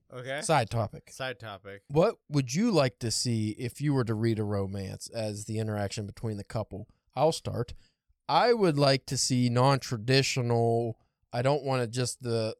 okay side topic side topic what would you like to see if you were to read a romance as the interaction between the couple i'll start i would like to see non-traditional i don't want to just the